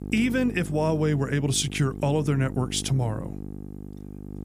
even if Huawei were able to secure all of their networks tomorrow,